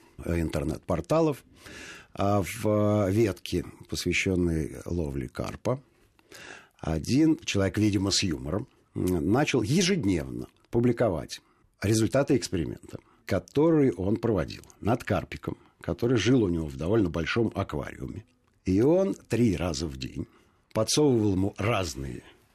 интернет-порталов в ветке, посвященной ловле карпа, один человек, видимо, с юмором, начал ежедневно, публиковать результаты эксперимента, который он проводил над Карпиком, который жил у него в довольно большом аквариуме. И он три раза в день подсовывал ему разные